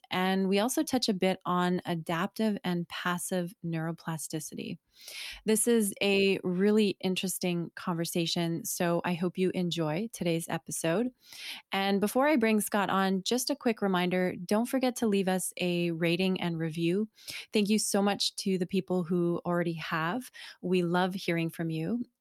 And we also touch a bit on adaptive and passive neuroplasticity. This is a really interesting conversation. So I hope you enjoy today's episode. And before I bring Scott on, just a quick reminder don't forget to leave us a rating and review. Thank you so much to the people who already have. We love hearing from you.